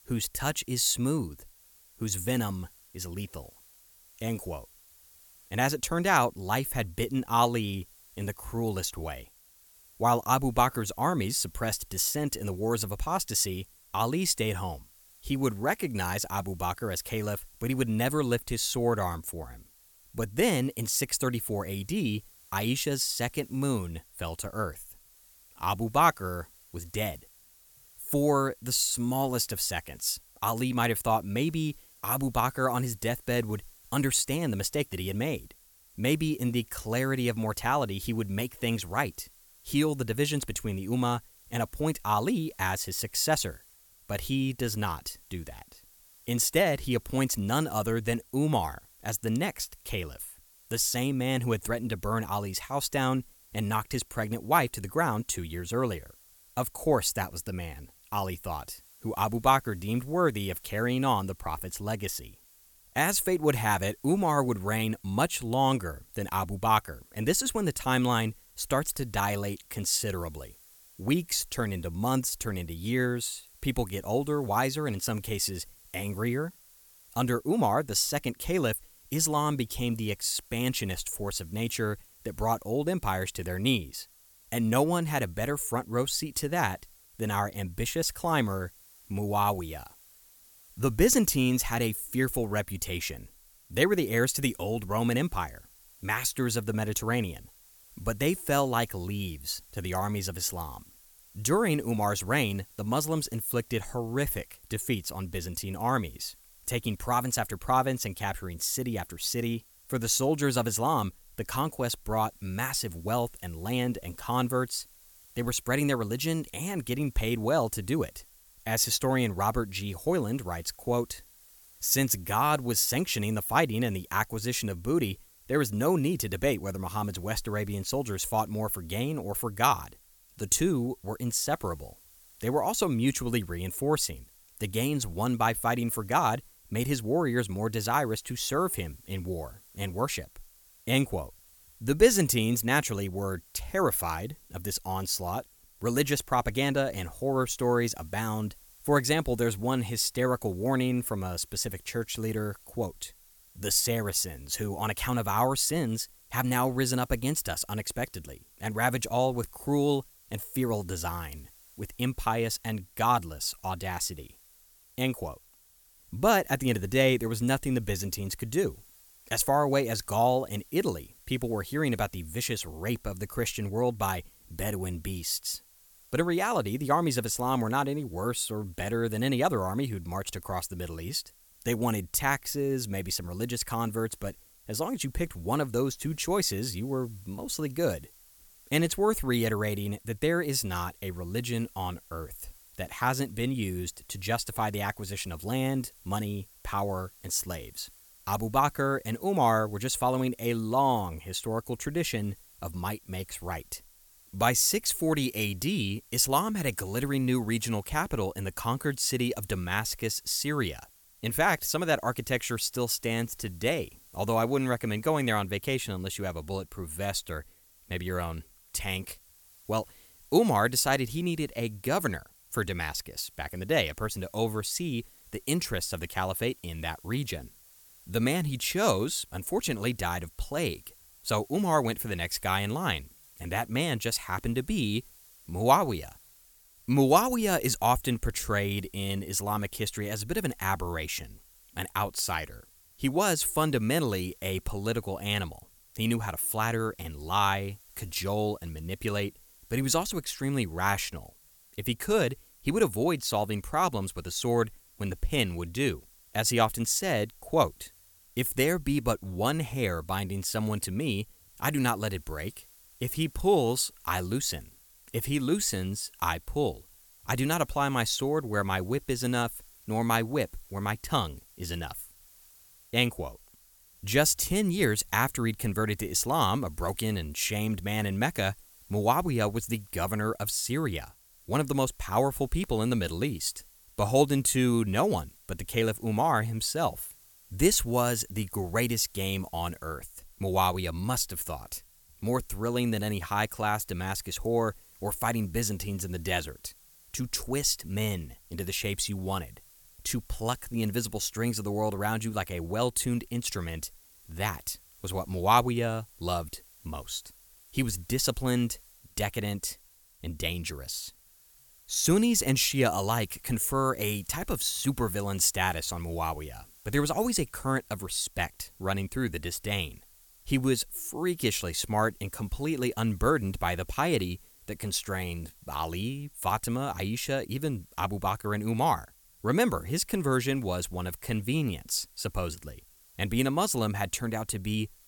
whose touch is smooth, whose venom is lethal, end quote. And as it turned out, life had bitten Ali in the cruelest way. While Abu Bakr's armies suppressed dissent in the wars of apostasy, Ali stayed home. He would recognize Abu Bakr as caliph, but he would never lift his sword arm for him. But then, in 634 AD, Aisha's second moon fell to earth. Abu Bakr was dead. For the smallest of seconds, Ali might have thought maybe Abu Bakr on his deathbed would understand the mistake that he had made. Maybe in the clarity of mortality he would make things right, heal the divisions between the Ummah, and appoint Ali as his successor. But he does not do that. Instead, he appoints none other than Umar as the next caliph, the same man who had threatened to burn Ali's house down and knocked his pregnant wife to the ground two years earlier. Of course, that was the man, Ali thought, who Abu Bakr deemed worthy of carrying on the Prophet's legacy. As fate would have it, Umar would reign much longer than Abu Bakr, and this is when the timeline starts to dilate considerably. Weeks turn into months, turn into years. People get older, wiser, and in some cases, angrier. Under Umar, the second caliph, Islam became the expansionist force of nature that brought old empires to their knees. And no one had a better front row seat to that than our ambitious climber Muawiyah. The Byzantines had a fearful reputation. They were the heirs to the old Roman Empire, masters of the Mediterranean, but they fell like leaves to the armies of Islam. During Umar's reign, the Muslims inflicted horrific defeats on Byzantine armies, taking province after province and capturing city after city. For the soldiers of Islam, the conquest brought massive wealth and land and converts. They were spreading their religion and getting paid well to do it. As historian Robert G. Hoyland writes, quote, Since God was sanctioning the fighting and the acquisition of booty, there is no need to debate whether Muhammad's West Arabian soldiers fought more for gain or for God. The two were inseparable. They were also mutually reinforcing. The gains won by fighting for God made his warriors more desirous to serve him in war and worship. End quote. "The Byzantines naturally were terrified of this onslaught. Religious propaganda and horror stories abound. For example, there's one hysterical warning from a specific church leader, quote, "The Saracens, who on account of our sins, have now risen up against us unexpectedly and ravage all with cruel and feral design, with impious and godless audacity." End quote. But at the end of the day, there was nothing the Byzantines could do." As far away as Gaul and Italy, people were hearing about the vicious rape of the Christian world by Bedouin beasts. But in reality, the armies of Islam were not any worse or better than any other army who'd marched across the Middle East. They wanted taxes, maybe some religious converts, but as long as you picked one of those two choices, you were mostly good. And it's worth reiterating that there is not a religion on earth that hasn't been used to justify the acquisition of land, money, power, and slaves. Abu Bakr and Umar were just following a long historical tradition of might makes right. By 640 AD, Islam had a glittering new regional capital in the conquered city of Damascus, Syria. In fact, some of that architecture still stands today, although I wouldn't recommend going there on vacation unless you have a bulletproof vest or maybe your own tank. Well, Umar decided he needed a governor for Damascus back in the day, a person to oversee the interests of the caliphate in that region. The man he chose unfortunately died of plague. So Umar went for the next guy in line, and that man just happened to be Muawiyah. Muawiyah is often portrayed in Islamic history as a bit of an aberration, an outsider. He was fundamentally a political animal. He knew how to flatter and lie, cajole and manipulate, but he was also extremely rational. If he could, he would avoid solving problems with a sword when the pen would do. As he often said, quote, "If there be but one hair binding someone to me, I do not let it break. If he pulls, I loosen. If he loosens, I pull. I do not apply my sword where my whip is enough, nor my whip where my tongue is enough." End quote. Just 10 years after he'd converted to Islam, a broken and shamed man in Mecca, Muawiyah was the governor of Syria, one of the most powerful people in the Middle East. Beholden to no one but the Caliph Umar himself. This was the greatest game on earth, Muawiyah must have thought, more thrilling than any high class Damascus whore or fighting Byzantines in the desert. To twist men into the shapes you wanted, to pluck the invisible strings of the world around you like a well tuned instrument, that was what Muawiyah loved most. He was disciplined, decadent, and dangerous. Sunnis and Shia alike confer a type of supervillain status on Muawiyah, but there was always a current of respect running through the disdain. He was freakishly smart and completely unburdened by the piety that constrained Ali, Fatima, Aisha, even Abu Bakr and Umar. Remember, his conversion was one of convenience, supposedly, and being a Muslim had turned out to be